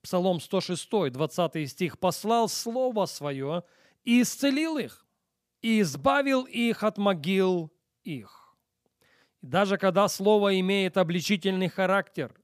Псалом 106, 20 стих, послал Слово Свое и исцелил их и избавил их от могил их». И даже когда слово имеет обличительный характер,